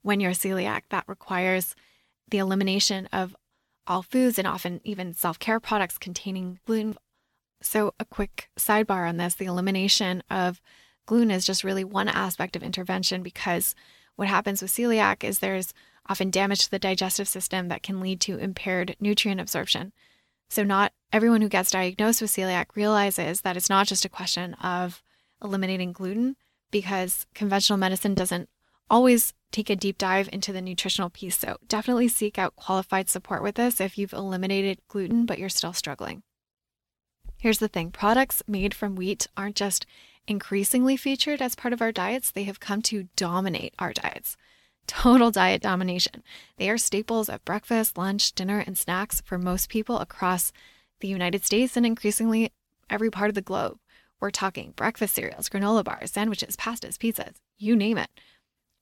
when you're a celiac, that requires the elimination of all foods and often even self care products containing gluten. So, a quick sidebar on this the elimination of gluten is just really one aspect of intervention because what happens with celiac is there's often damage to the digestive system that can lead to impaired nutrient absorption. So, not everyone who gets diagnosed with celiac realizes that it's not just a question of eliminating gluten because conventional medicine doesn't always take a deep dive into the nutritional piece so definitely seek out qualified support with this if you've eliminated gluten but you're still struggling here's the thing products made from wheat aren't just increasingly featured as part of our diets they have come to dominate our diets total diet domination they are staples of breakfast lunch dinner and snacks for most people across the united states and increasingly every part of the globe we're talking breakfast cereals, granola bars, sandwiches, pastas, pizzas, you name it.